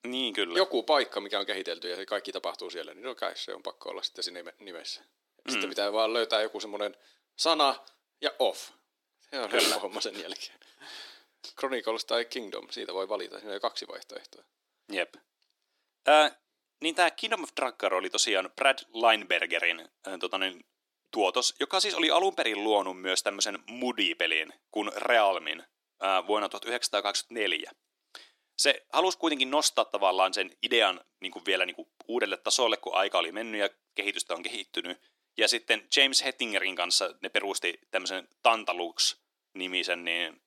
Niin, joku paikka, mikä on kehitelty ja kaikki tapahtuu siellä, niin no käis, se on pakko olla sitten siinä nimessä. Sitten hmm. pitää vaan löytää joku semmoinen sana ja off. Se no, on helppo homma sen jälkeen. Chronicles tai Kingdom, siitä voi valita. Siinä on jo kaksi vaihtoehtoa. Äh, Niin tämä Kingdom of Tracker oli tosiaan Brad Linebergerin äh, totanen, tuotos, joka siis oli alun perin luonut myös tämmöisen Mudipelin pelin kuin Realmin äh, vuonna 1984. Se halusi kuitenkin nostaa tavallaan sen idean niin vielä niin uudelle tasolle, kun aika oli mennyt ja kehitystä on kehittynyt. Ja sitten James Hettingerin kanssa ne perusti tämmöisen tantalux nimisen niin,